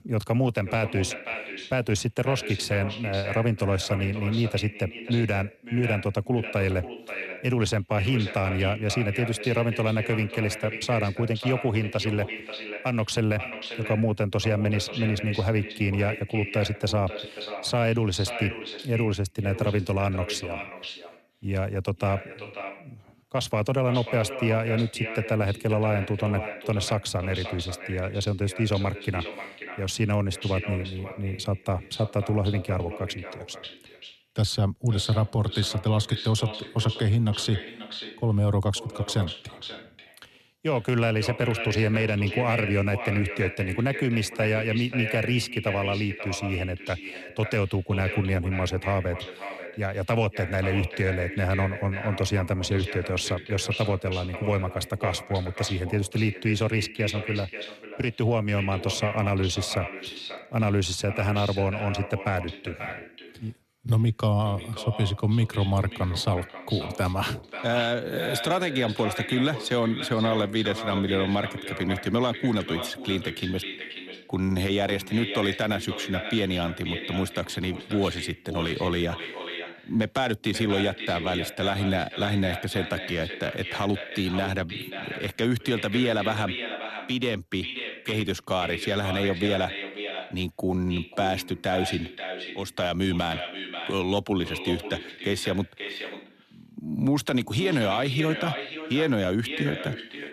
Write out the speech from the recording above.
jotka muuten päätyisi päätyis sitten roskikseen ravintoloissa, niin, niin niitä sitten myydään, myydään, tuota kuluttajille edullisempaan hintaan. Ja, ja siinä tietysti ravintolan näkövinkkelistä saadaan kuitenkin joku hinta sille annokselle, joka muuten tosiaan menisi, menisi niin hävikkiin ja, ja kuluttaja sitten saa, saa edullisesti, edullisesti näitä ravintolaannoksia. Ja, ja tota, kasvaa todella nopeasti ja, ja, nyt sitten tällä hetkellä laajentuu tuonne Saksaan erityisesti ja, ja, se on tietysti iso markkina. Ja jos siinä onnistuvat, niin, niin, niin saatta, saattaa, tulla hyvinkin arvokkaaksi yhtiöksi. Tässä uudessa raportissa te laskitte osat, osakkeen hinnaksi 3,22 euroa. Joo, kyllä. Eli se perustuu siihen meidän niin arvioon näiden yhtiöiden niin kuin, näkymistä ja, ja mi, mikä riski tavallaan liittyy siihen, että toteutuuko nämä kunnianhimoiset haaveet ja, ja tavoitteet näille yhtiöille. Että nehän on, on, on tosiaan tämmöisiä yhtiöitä, joissa jossa tavoitellaan niin kuin, voimakasta kasvua, mutta siihen tietysti liittyy iso riski ja se on kyllä pyritty huomioimaan tuossa analyysissä ja tähän arvoon on sitten päädytty. No Mika, sopisiko mikromarkan salkkuun tämä? Strategian puolesta kyllä, se on, se on, alle 500 miljoonan market capin yhtiö. Me ollaan kuunneltu itse asiassa Cleantech kun he järjesti. Nyt oli tänä syksynä pieni anti, mutta muistaakseni vuosi sitten oli. oli ja me päädyttiin silloin jättää välistä lähinnä, lähinnä ehkä sen takia, että, et haluttiin nähdä ehkä yhtiöltä vielä vähän pidempi kehityskaari. Siellähän ei ole vielä niin kuin päästy täysin ostaja myymään lopullisesti yhtä keissiä, mutta, musta niin hienoja aiheita, hienoja yhtiöitä.